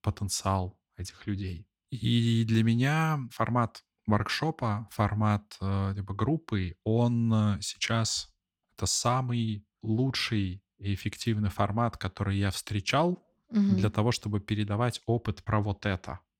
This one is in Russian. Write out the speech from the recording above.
потенциал, этих людей. И для меня формат воркшопа, формат либо группы, он сейчас это самый лучший и эффективный формат, который я встречал mm-hmm. для того, чтобы передавать опыт про вот это.